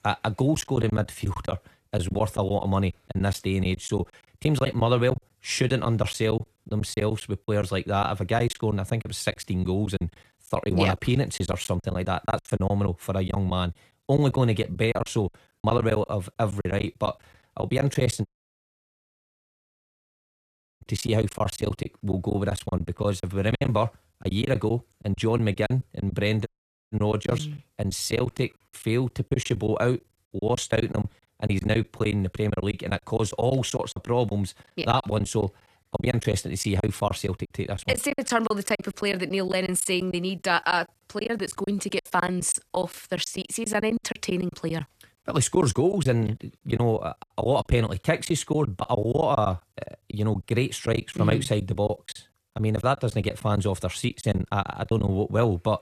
A, a goal scoring midfielder is worth a lot of money in this day and age. So teams like Motherwell shouldn't undersell themselves with players like that. If a guy's scoring, I think it was sixteen goals and. 31 yep. appearances Or something like that That's phenomenal For a young man Only going to get better So Motherwell Of every right But it'll be interesting To see how far Celtic Will go with this one Because if we remember A year ago And John McGinn And Brendan Rogers mm. And Celtic Failed to push the ball out Lost out on him And he's now playing in the Premier League And it caused all sorts Of problems yep. That one So It'll be interesting to see how far Celtic take this one. It's David Turnbull, the type of player that Neil Lennon's saying they need a, a player that's going to get fans off their seats. He's an entertaining player. But he scores goals and, you know, a lot of penalty kicks he's scored, but a lot of, you know, great strikes from mm-hmm. outside the box. I mean, if that doesn't get fans off their seats, then I, I don't know what will. But